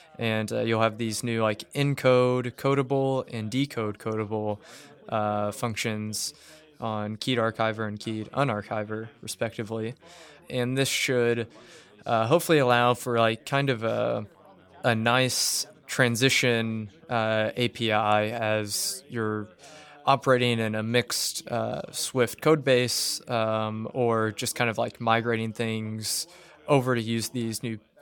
and uh, you'll have these new like encode Codable and decode Codable uh, functions on keyed archiver and keyed KeyedUnarchiver respectively. And this should uh, hopefully allow for like kind of a a nice transition uh, API as you're operating in a mixed uh, Swift code base um, or just kind of like migrating things over to use these new